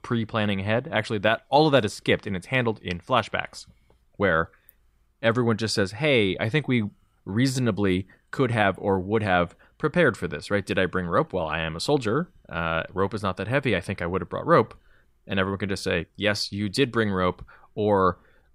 pre planning ahead. Actually, that all of that is skipped and it's handled in flashbacks, where everyone just says, "Hey, I think we reasonably could have or would have." Prepared for this, right? Did I bring rope? Well, I am a soldier. Uh, rope is not that heavy. I think I would have brought rope, and everyone can just say, "Yes, you did bring rope," or